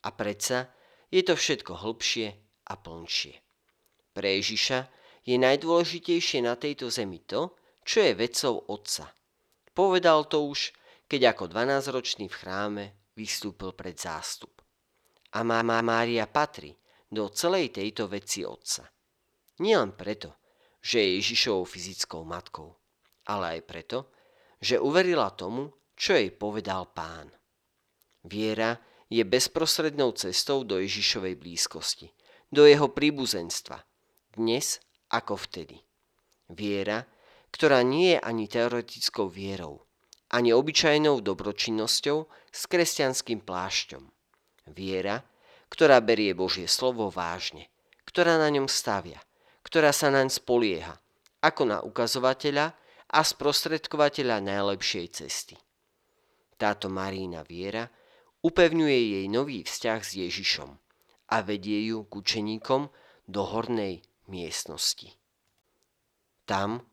A predsa je to všetko hĺbšie a plnšie. Pre Ježiša. Je najdôležitejšie na tejto zemi to, čo je vecou otca. Povedal to už, keď ako 12-ročný v chráme vystúpil pred zástup. A Mária patrí do celej tejto veci otca. Nie len preto, že je Ježišovou fyzickou matkou, ale aj preto, že uverila tomu, čo jej povedal pán. Viera je bezprostrednou cestou do Ježišovej blízkosti, do jeho príbuzenstva. Dnes ako vtedy. Viera, ktorá nie je ani teoretickou vierou, ani obyčajnou dobročinnosťou s kresťanským plášťom. Viera, ktorá berie Božie slovo vážne, ktorá na ňom stavia, ktorá sa naň spolieha, ako na ukazovateľa a sprostredkovateľa najlepšej cesty. Táto Marína viera upevňuje jej nový vzťah s Ježišom a vedie ju k učeníkom do hornej Miestnosti. Tam,